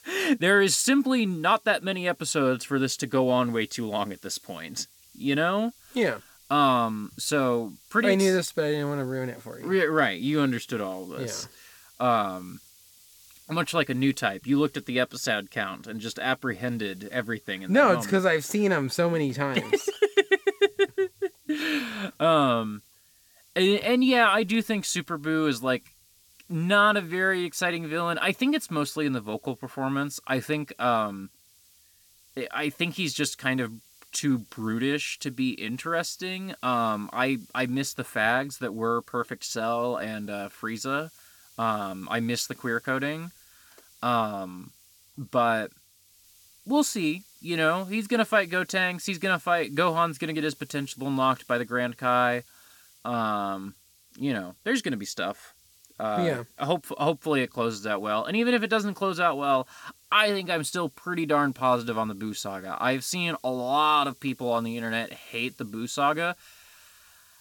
there is simply not that many episodes for this to go on way too long at this point, you know? Yeah. Um. So pretty. I knew this, t- but I didn't want to ruin it for you. Re- right. You understood all of this. Yeah. Um. Much like a new type, you looked at the episode count and just apprehended everything. In no, the it's because I've seen them so many times. um. And, and yeah, I do think Super Buu is like not a very exciting villain. I think it's mostly in the vocal performance. I think um I think he's just kind of too brutish to be interesting. Um I I miss the fags that were Perfect Cell and uh, Frieza. Um I miss the queer coding. Um, but we'll see. You know, he's gonna fight Gotenks. He's gonna fight Gohan's gonna get his potential unlocked by the Grand Kai. Um, you know, there's going to be stuff. Uh, yeah. Hope, hopefully it closes out well. And even if it doesn't close out well, I think I'm still pretty darn positive on the Boo Saga. I've seen a lot of people on the internet hate the Boo Saga.